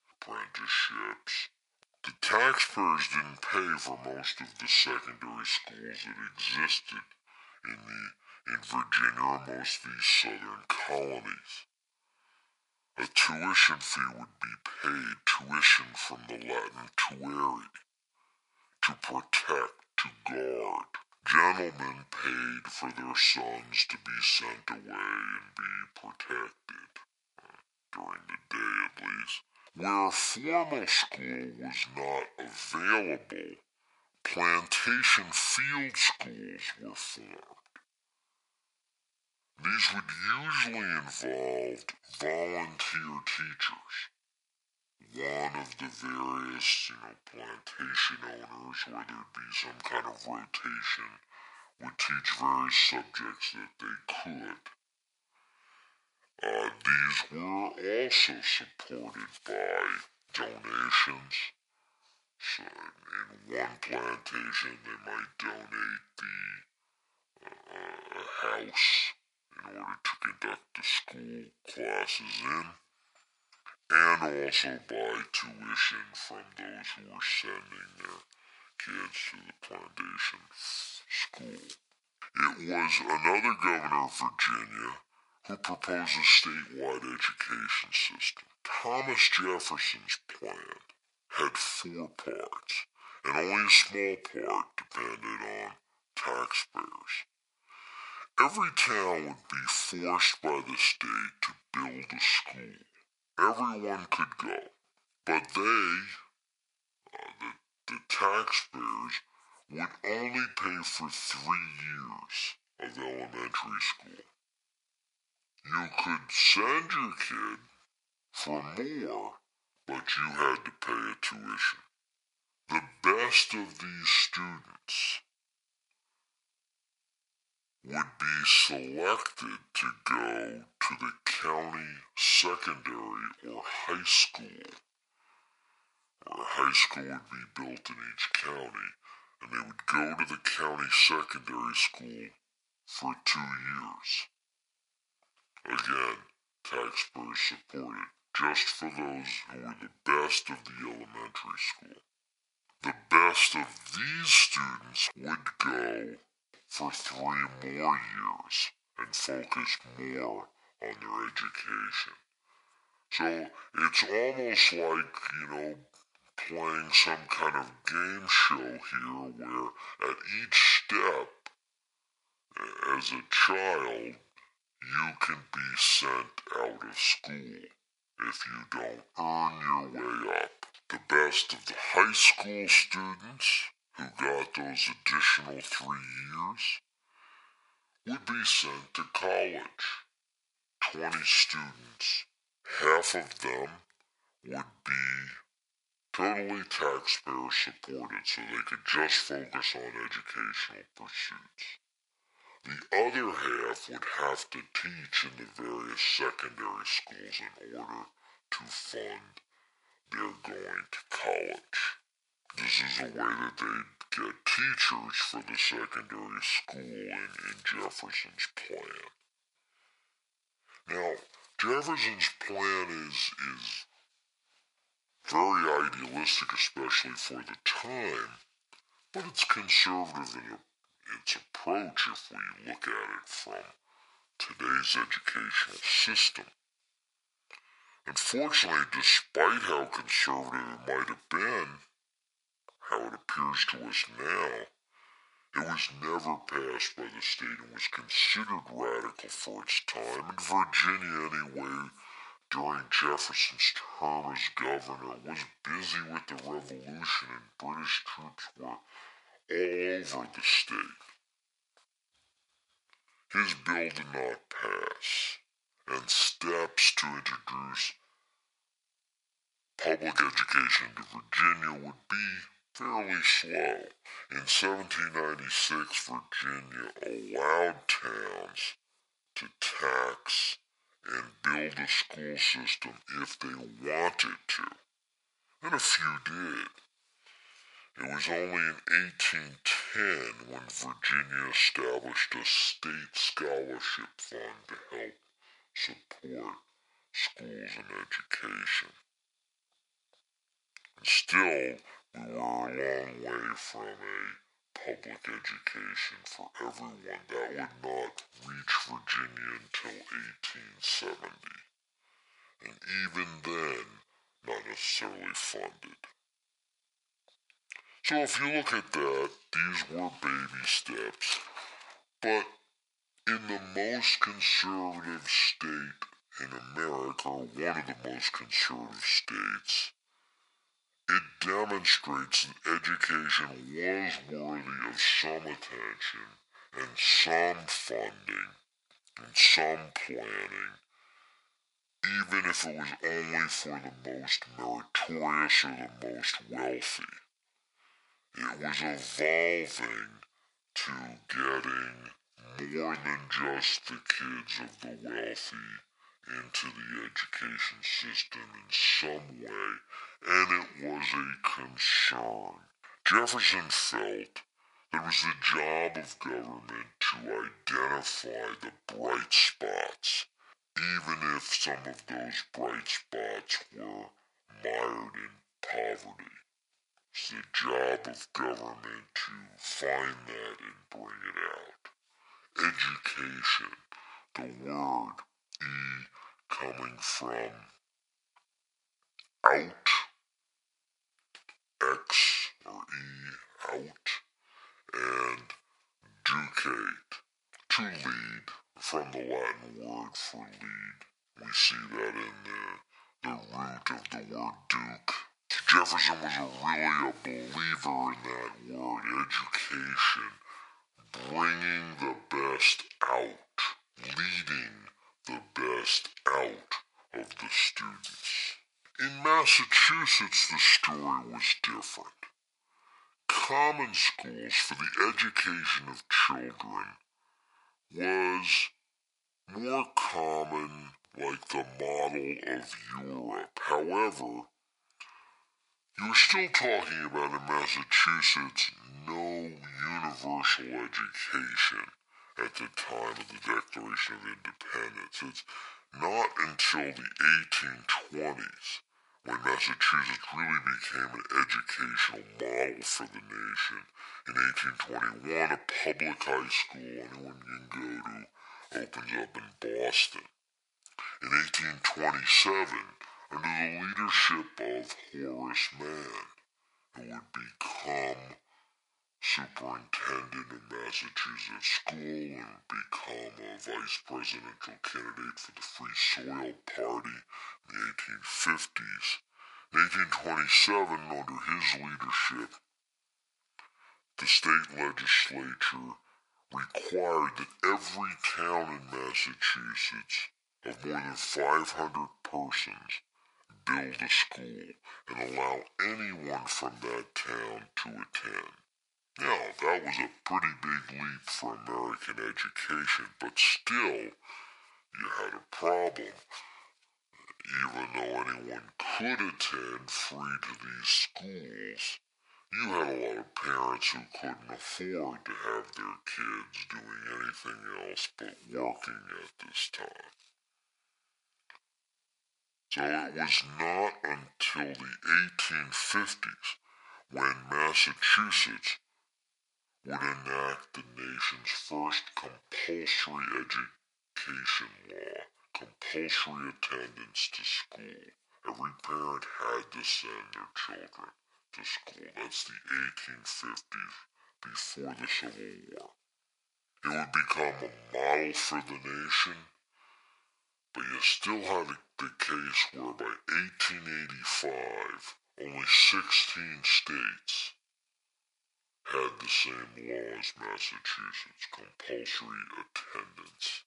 apprenticeships. The taxpayers didn't pay for most of the secondary schools that existed in, the, in Virginia or most of the southern colonies. A tuition fee would be paid, tuition from the Latin tueri, to protect, to guard. Gentlemen paid for their sons to be sent away and be protected. During the day at least, where a formal school was not available, plantation field schools were formed. These would usually involve volunteer teachers. One of the various, you know, plantation owners, where there'd be some kind of rotation, would teach various subjects that they could. Uh, these were also supported by donations. So in one plantation, they might donate the uh, a house in order to conduct the school classes in. And also by tuition from those who were sending their kids to the Plantation f- School. It was another governor of Virginia who proposed a statewide education system. Thomas Jefferson's plan had four parts, and only a small part depended on taxpayers. Every town would be forced by the state to build a school, everyone could go, but they, uh, the, the taxpayers, would only pay for three years of elementary school. You could send your kid for more. But you had to pay a tuition. The best of these students would be selected to go to the county secondary or high school, where a high school would be built in each county, and they would go to the county secondary school for two years. Again, taxpayers supported, just for those who were the best of the elementary school. The best of these students would go for three more years and focus more on their education so it's almost like you know playing some kind of game show here where at each step as a child you can be sent out of school if you don't earn your way up the best of the high school students who got those additional 3 years would be sent to college 20 students half of them would be totally taxpayer supported so they could just focus on educational pursuits the other half would have to teach in the various secondary schools in order to fund they're going to college. This is a way that they'd get teachers for the secondary school in, in Jefferson's plan. Now, Jefferson's plan is, is very idealistic, especially for the time, but it's conservative in a, its approach if we look at it from today's educational system. Unfortunately, despite how conservative it might have been, how it appears to us now. It was never passed by the state and was considered radical for its time. And Virginia, anyway, during Jefferson's term as governor, was busy with the revolution and British troops were all over the state. His bill did not pass, and steps to introduce public education to Virginia would be fairly slow. In 1796, Virginia allowed towns to tax and build a school system if they wanted to, and a few did. It was only in 1810 when Virginia established a state scholarship fund to help support schools and education. And still, we were a long way from a public education for everyone. That would not reach Virginia until 1870. And even then, not necessarily funded. So if you look at that, these were baby steps. But in the most conservative state in America, or one of the most conservative states, it demonstrates that education was worthy of some attention and some funding and some planning, even if it was only for the most meritorious or the most wealthy. It was evolving to getting more than just the kids of the wealthy into the education system in some way, and it was a concern. Jefferson felt that it was the job of government to identify the bright spots, even if some of those bright spots were mired in poverty. It's the job of government to find that and bring it out. Education, the word E coming from out, X or E, out, and ducate, to lead, from the Latin word for lead. We see that in the, the root of the word duke. So Jefferson was a, really a believer in that word, education, bringing the best out, leading the best out of the students. In Massachusetts, the story was different. Common schools for the education of children was more common, like the model of Europe. However, you're still talking about in Massachusetts no universal education at the time of the Declaration of Independence. It's not until the 1820s when Massachusetts really became an educational model for the nation. In 1821, a public high school anyone can go to opens up in Boston. In 1827, under the leadership of Horace Mann, who would become Superintendent of Massachusetts School and become a vice presidential candidate for the Free Soil Party in the 1850s. In 1827, under his leadership, the state legislature required that every town in Massachusetts of more than 500 persons build a school and allow anyone from that town to attend. Now, that was a pretty big leap for American education, but still, you had a problem. Even though anyone could attend free to these schools, you had a lot of parents who couldn't afford to have their kids doing anything else but working at this time. So it was not until the 1850s when Massachusetts would enact the nation's first compulsory education law, compulsory attendance to school. Every parent had to send their children to school. That's the 1850s before the Civil War. It would become a model for the nation, but you still had the case where by 1885, only 16 states. Had the same law as Massachusetts, compulsory attendance.